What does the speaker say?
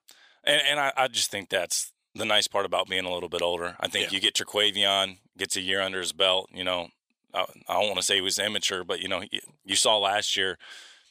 And, and I, I just think that's the nice part about being a little bit older. I think yeah. you get Traquavion, gets a year under his belt. You know, I, I don't want to say he was immature, but you know, he, you saw last year